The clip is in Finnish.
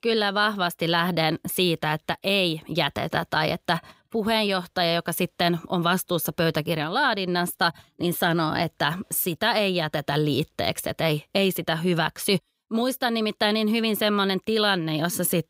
kyllä vahvasti lähden siitä, että ei jätetä tai että puheenjohtaja, joka sitten on vastuussa pöytäkirjan laadinnasta, niin sanoo, että sitä ei jätetä liitteeksi, että ei, ei sitä hyväksy. Muistan nimittäin niin hyvin semmoinen tilanne, jossa